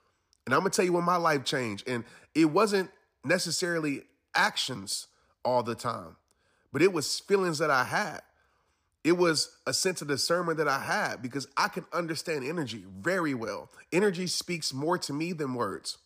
and I'm going to tell you when my life changed and it wasn't necessarily actions all the time but it was feelings that I had it was a sense of discernment that I had because I can understand energy very well energy speaks more to me than words